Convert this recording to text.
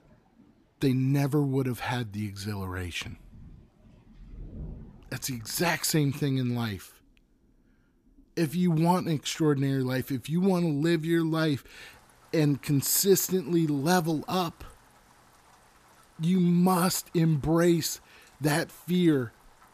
they never would have had the exhilaration. That's the exact same thing in life. If you want an extraordinary life, if you want to live your life and consistently level up, you must embrace that fear.